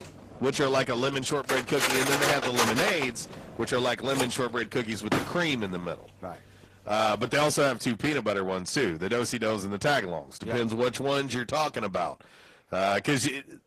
which are like a lemon shortbread cookie, and then they have the lemonades, which are like lemon shortbread cookies with the cream in the middle. Right. Uh, but they also have two peanut butter ones too. The dosi dos and the tagalongs. Depends yeah. which ones you're talking about because